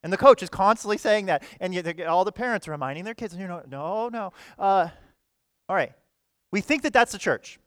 and the coach is constantly saying that. and yet all the parents are reminding their kids, you know, no, no. Uh, all right. we think that that's the church.